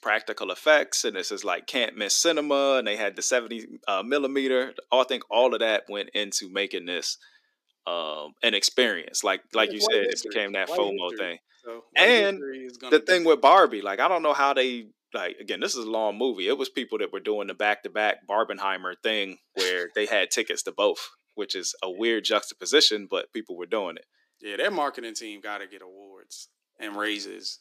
practical effects and this is like can't miss cinema and they had the 70 uh, millimeter i think all of that went into making this um, An experience, like like it's you said, history. it became that white FOMO history. thing. So, and the thing that. with Barbie, like I don't know how they like. Again, this is a long movie. It was people that were doing the back to back Barbenheimer thing, where they had tickets to both, which is a weird juxtaposition. But people were doing it. Yeah, their marketing team got to get awards and raises